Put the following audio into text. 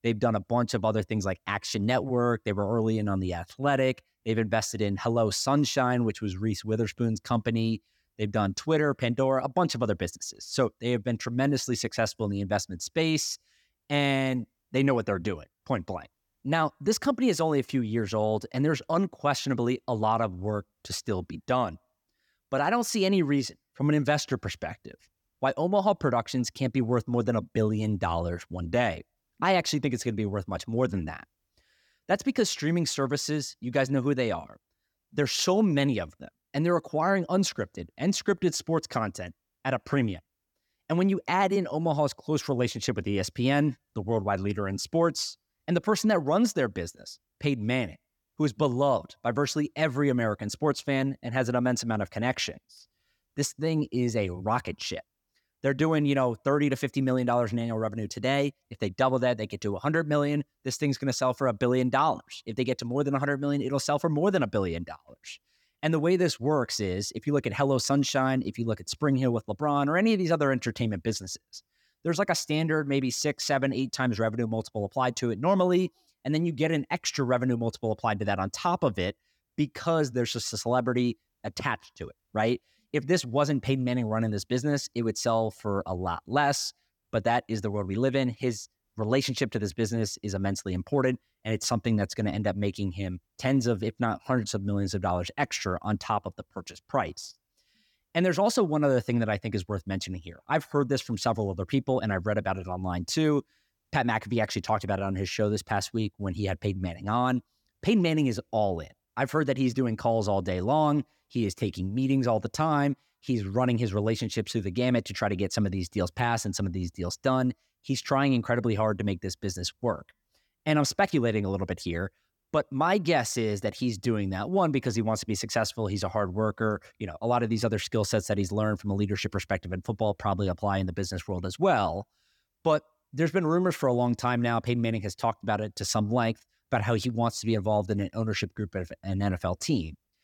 They've done a bunch of other things like Action Network. They were early in on The Athletic. They've invested in Hello Sunshine, which was Reese Witherspoon's company. They've done Twitter, Pandora, a bunch of other businesses. So they have been tremendously successful in the investment space and they know what they're doing, point blank. Now, this company is only a few years old and there's unquestionably a lot of work to still be done. But I don't see any reason from an investor perspective why Omaha Productions can't be worth more than a billion dollars one day. I actually think it's going to be worth much more than that. That's because streaming services, you guys know who they are. There's so many of them, and they're acquiring unscripted and scripted sports content at a premium. And when you add in Omaha's close relationship with ESPN, the worldwide leader in sports, and the person that runs their business, Paid Manning, who is beloved by virtually every American sports fan and has an immense amount of connections, this thing is a rocket ship they're doing you know $30 to $50 million in annual revenue today if they double that they get to $100 million this thing's going to sell for a billion dollars if they get to more than $100 million it'll sell for more than a billion dollars and the way this works is if you look at hello sunshine if you look at spring hill with lebron or any of these other entertainment businesses there's like a standard maybe six seven eight times revenue multiple applied to it normally and then you get an extra revenue multiple applied to that on top of it because there's just a celebrity attached to it right if this wasn't Peyton Manning running this business, it would sell for a lot less. But that is the world we live in. His relationship to this business is immensely important. And it's something that's going to end up making him tens of, if not hundreds of millions of dollars extra on top of the purchase price. And there's also one other thing that I think is worth mentioning here. I've heard this from several other people and I've read about it online too. Pat McAfee actually talked about it on his show this past week when he had Peyton Manning on. Peyton Manning is all in. I've heard that he's doing calls all day long. He is taking meetings all the time. He's running his relationships through the gamut to try to get some of these deals passed and some of these deals done. He's trying incredibly hard to make this business work. And I'm speculating a little bit here, but my guess is that he's doing that one because he wants to be successful. He's a hard worker. You know, a lot of these other skill sets that he's learned from a leadership perspective in football probably apply in the business world as well. But there's been rumors for a long time now. Peyton Manning has talked about it to some length. About how he wants to be involved in an ownership group of an NFL team,